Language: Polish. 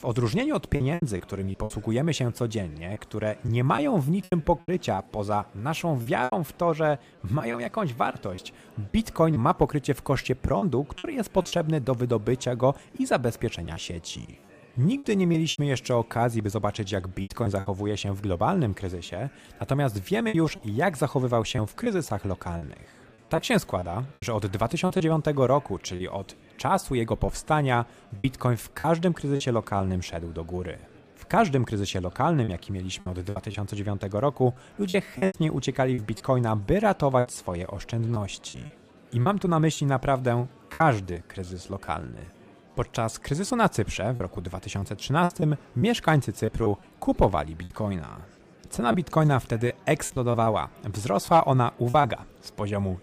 odróżnieniu od pieniędzy, którymi posługujemy się codziennie, które nie mają w niczym pokrycia poza naszą wiarą w to, że mają jakąś wartość, bitcoin ma pokrycie w koszcie prądu, który jest potrzebny do wydobycia go i zabezpieczenia sieci. Nigdy nie mieliśmy jeszcze okazji, by zobaczyć, jak Bitcoin zachowuje się w globalnym kryzysie, natomiast wiemy już, jak zachowywał się w kryzysach lokalnych. Tak się składa, że od 2009 roku, czyli od czasu jego powstania, Bitcoin w każdym kryzysie lokalnym szedł do góry. W każdym kryzysie lokalnym, jaki mieliśmy od 2009 roku, ludzie chętnie uciekali w Bitcoina, by ratować swoje oszczędności. I mam tu na myśli naprawdę każdy kryzys lokalny. Podczas kryzysu na Cyprze w roku 2013 mieszkańcy Cypru kupowali bitcoina. Cena bitcoina wtedy eksplodowała, wzrosła ona, uwaga, z poziomu